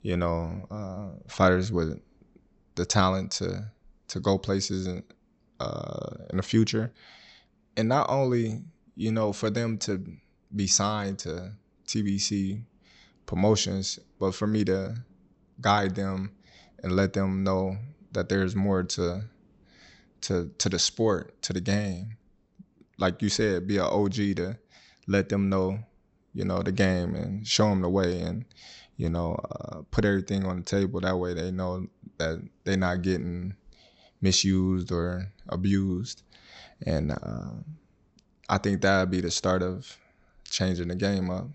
you know, uh, fighters with the talent to to go places in, uh, in the future, and not only you know for them to be signed to TBC promotions, but for me to guide them and let them know that there is more to to to the sport, to the game. Like you said, be a OG to let them know, you know, the game and show them the way and. You know, uh, put everything on the table. That way, they know that they're not getting misused or abused, and uh, I think that'd be the start of changing the game up.